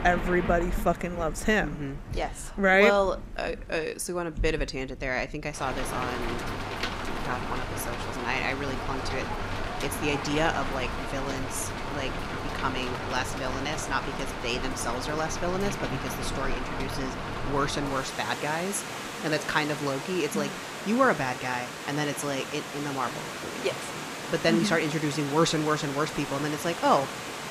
everybody fucking loves him. Mm-hmm. Yes. Right? Well, uh, uh, so we went a bit of a tangent there. I think I saw this on, God, one of the socials, and I, I really clung to it. It's the idea of like villains like becoming less villainous, not because they themselves are less villainous, but because the story introduces worse and worse bad guys. And that's kind of Loki. It's mm-hmm. like, you were a bad guy. And then it's like in, in the Marvel movie. Yes. But then mm-hmm. we start introducing worse and worse and worse people. And then it's like, oh,